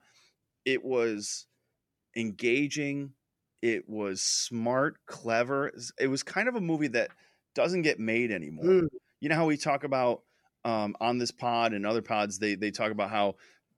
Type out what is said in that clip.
It was engaging. It was smart, clever. It was kind of a movie that doesn't get made anymore. Mm. You know how we talk about um, on this pod and other pods. They they talk about how